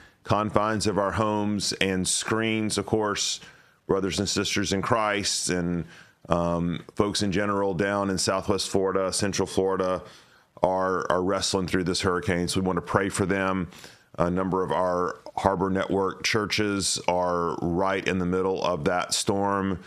confines of our homes and screens, of course, brothers and sisters in Christ and um, folks in general down in Southwest Florida, Central Florida are, are wrestling through this hurricane. So we want to pray for them. A number of our harbor network churches are right in the middle of that storm